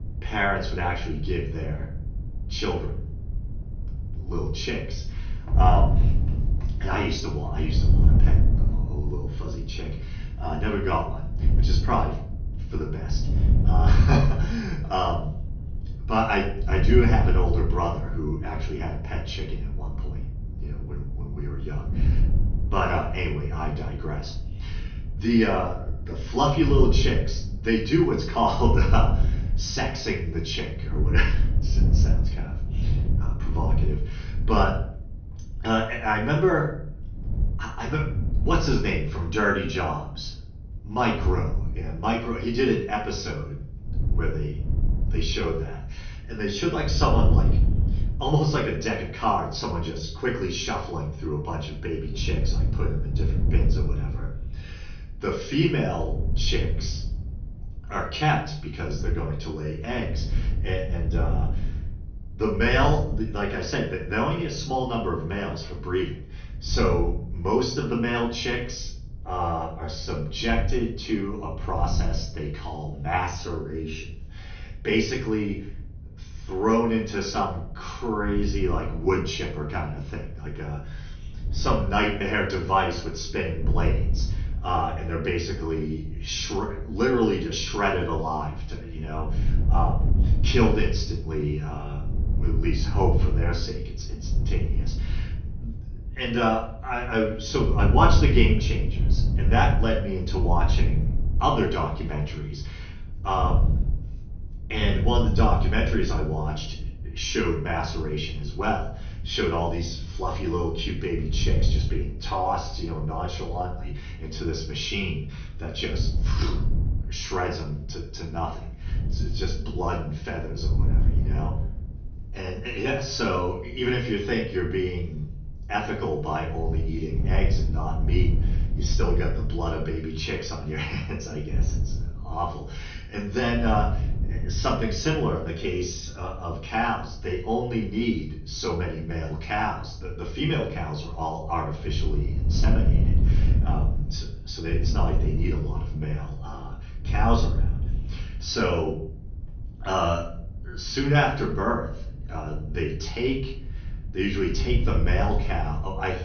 parents would actually give their children little chicks. Um, and I used to want, I used to want to pet a pet, a little fuzzy chick. I uh, never got one, which is probably f- for the best. Uh, um. Uh, i I do have an older brother who actually had a pet chicken at one point you know when when we were young but uh, anyway, I digress the uh, the fluffy little chicks they do what's called uh, sexing the chick or whatever sounds kind of uh, provocative but uh, I remember I remember, what's his name from dirty jobs micro yeah micro he did an episode where they they showed that and they showed like someone like almost like a deck of cards someone just quickly shuffling through a bunch of baby chicks like putting them in different bins or whatever the female chicks are kept because they're going to lay eggs and, and uh, the male like i said they only need a small number of males for breeding so most of the male chicks uh, are subjected to a process they call maceration Basically, thrown into some crazy like wood chipper kind of thing, like a some nightmare device with spinning blades, uh, and they're basically shre- literally just shredded alive. to, You know, um, killed instantly. Uh, with at least hope for their sake, it's instantaneous. And uh, I, I so I watched the Game Changers, and that led me into watching other documentaries. Um, and one of the documentaries i watched showed maceration as well showed all these fluffy little cute baby chicks just being tossed you know nonchalantly into this machine that just shreds them to to nothing it's just blood and feathers or whatever you know and yeah so even if you think you're being Ethical by only eating eggs and not meat, you still got the blood of baby chicks on your hands. I guess it's awful. And then uh, something similar in the case uh, of cows. They only need so many male cows. The, the female cows are all artificially inseminated, um, so, so they, it's not like they need a lot of male uh, cows around. So uh, soon after birth, uh, they take. They usually take the male cow, oh, I